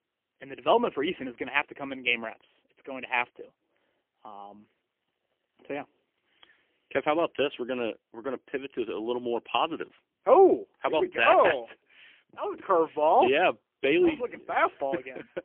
and the development for Easton is going to have to come in game reps. It's going to have to. Um. So yeah. Kev, how about this? We're gonna we're gonna pivot to a little more positive. Oh, how about here we that? Go. That was a curveball. Yeah, Bailey's looking fastball again.